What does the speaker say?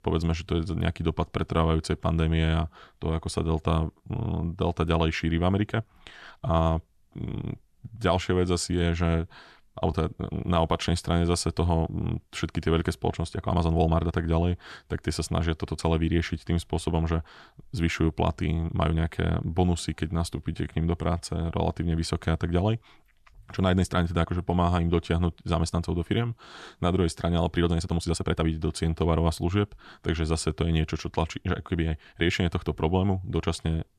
povedzme, že to je nejaký dopad pretrávajúcej pandémie a to, ako sa delta, delta ďalej šíri v Amerike. A ďalšia vec asi je, že na opačnej strane zase toho, všetky tie veľké spoločnosti ako Amazon, Walmart a tak ďalej, tak tie sa snažia toto celé vyriešiť tým spôsobom, že zvyšujú platy, majú nejaké bonusy, keď nastúpite k ním do práce, relatívne vysoké a tak ďalej čo na jednej strane teda akože pomáha im dotiahnuť zamestnancov do firiem, na druhej strane ale prirodzene sa to musí zase pretaviť do cien tovarov a služieb, takže zase to je niečo, čo tlačí, ako aj riešenie tohto problému dočasne